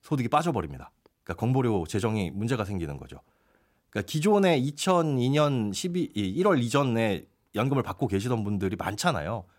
소득이 빠져버립니다. 그러니까 공보료 재정이 문제가 생기는 거죠. 그니까 기존에 2002년 12월 이전에 연금을 받고 계시던 분들이 많잖아요.